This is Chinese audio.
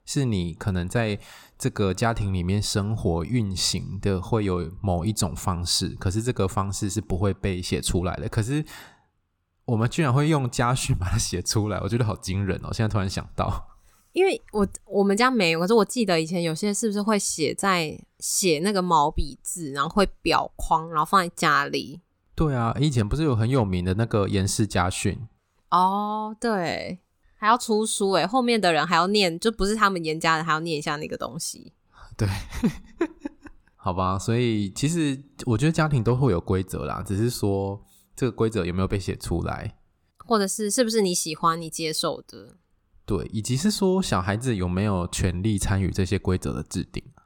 是你可能在这个家庭里面生活运行的会有某一种方式，可是这个方式是不会被写出来的，可是。我们居然会用家训把它写出来，我觉得好惊人哦！现在突然想到，因为我我们家没有，可是我记得以前有些是不是会写在写那个毛笔字，然后会裱框，然后放在家里。对啊，以前不是有很有名的那个严氏家训哦？Oh, 对，还要出书诶、欸。后面的人还要念，就不是他们严家人还要念一下那个东西。对，好吧，所以其实我觉得家庭都会有规则啦，只是说。这个规则有没有被写出来，或者是是不是你喜欢你接受的？对，以及是说小孩子有没有权利参与这些规则的制定